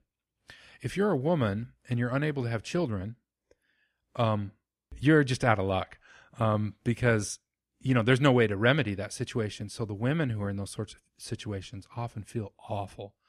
If you're a woman and you're unable to have children, um, you're just out of luck um, because you know there's no way to remedy that situation. So the women who are in those sorts of situations often feel awful.